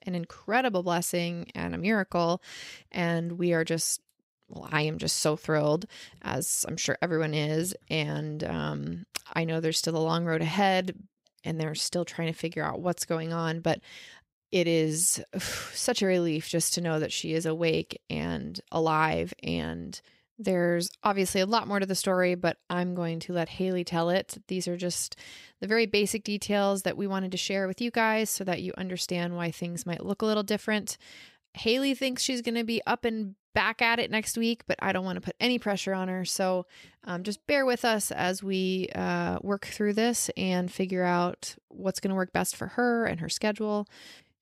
an incredible blessing and a miracle. And we are just, well, I am just so thrilled, as I'm sure everyone is. And um, I know there's still a long road ahead and they're still trying to figure out what's going on. But it is such a relief just to know that she is awake and alive. And there's obviously a lot more to the story, but I'm going to let Haley tell it. These are just the very basic details that we wanted to share with you guys so that you understand why things might look a little different. Haley thinks she's going to be up and back at it next week, but I don't want to put any pressure on her. So um, just bear with us as we uh, work through this and figure out what's going to work best for her and her schedule.